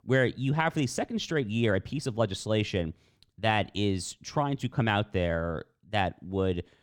where you have for the second straight year a piece of legislation that is trying to come out there that would